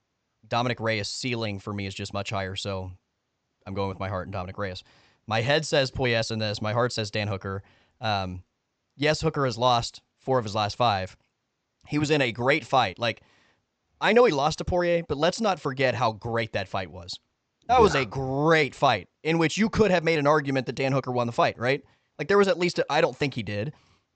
Dominic Reyes ceiling for me is just much higher. So I'm going with my heart and Dominic Reyes. My head says Poyas in this, my heart says Dan Hooker. Um, yes, Hooker has lost four of his last five. He was in a great fight, like. I know he lost to Poirier, but let's not forget how great that fight was. That yeah. was a great fight in which you could have made an argument that Dan Hooker won the fight, right? Like, there was at least, a, I don't think he did,